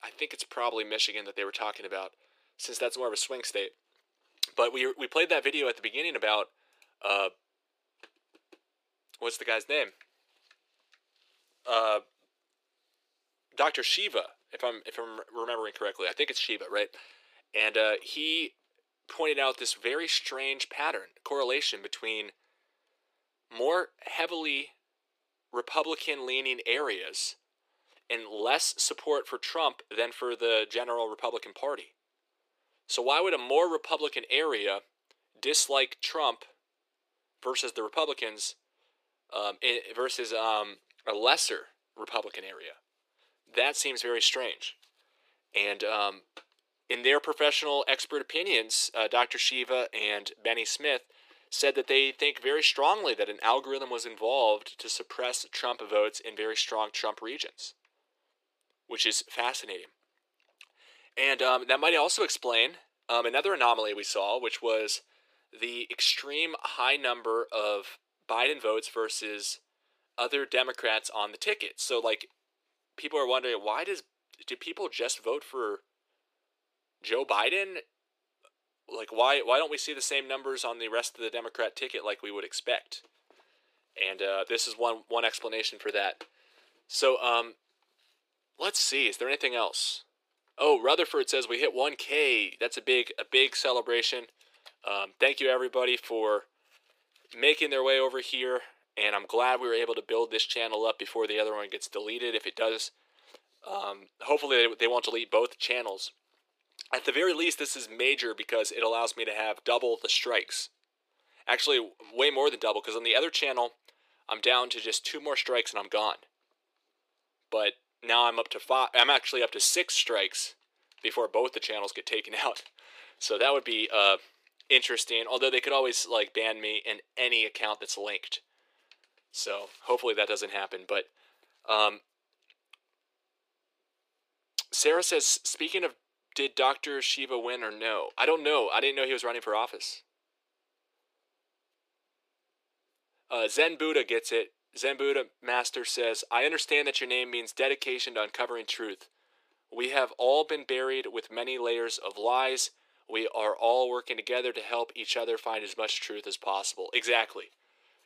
I think it's probably Michigan that they were talking about. Since that's more of a swing state, but we, we played that video at the beginning about uh, what's the guy's name, uh, Dr. Shiva. If am if I'm remembering correctly, I think it's Shiva, right? And uh, he pointed out this very strange pattern correlation between more heavily Republican-leaning areas and less support for Trump than for the general Republican Party. So, why would a more Republican area dislike Trump versus the Republicans um, versus um, a lesser Republican area? That seems very strange. And um, in their professional expert opinions, uh, Dr. Shiva and Benny Smith said that they think very strongly that an algorithm was involved to suppress Trump votes in very strong Trump regions, which is fascinating. And um, that might also explain um, another anomaly we saw, which was the extreme high number of Biden votes versus other Democrats on the ticket. So, like, people are wondering, why does do people just vote for Joe Biden? Like, why why don't we see the same numbers on the rest of the Democrat ticket like we would expect? And uh, this is one one explanation for that. So, um, let's see, is there anything else? Oh, Rutherford says we hit 1K. That's a big, a big celebration. Um, thank you everybody for making their way over here. And I'm glad we were able to build this channel up before the other one gets deleted. If it does, um, hopefully they, they won't delete both channels. At the very least, this is major because it allows me to have double the strikes. Actually, way more than double. Because on the other channel, I'm down to just two more strikes and I'm gone. But now I'm up to five, I'm actually up to six strikes before both the channels get taken out. So that would be uh interesting. Although they could always like ban me in any account that's linked. So hopefully that doesn't happen. But um Sarah says, speaking of did Dr. Shiva win or no? I don't know. I didn't know he was running for office. Uh Zen Buddha gets it. Zen Buddha Master says, I understand that your name means dedication to uncovering truth. We have all been buried with many layers of lies. We are all working together to help each other find as much truth as possible. Exactly.